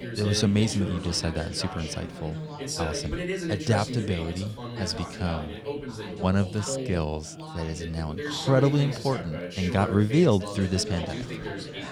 that it was amazing that you just said that and super insightful allison adaptability has become one of the skills that is now incredibly important and got revealed through this pandemic